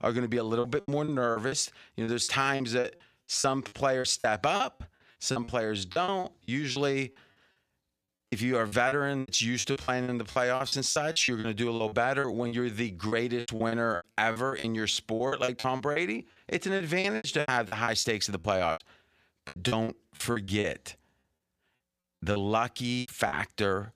are going to be a little bit more nervous you know there's times that some players step up some players don't usually if you are a veteran that's used to playing in the playoffs and such, you're going to do a little better when you're the greatest winner ever in your sport like Tom Brady. It's an advantage to have the high stakes of the playoffs. But don't forget the lucky factor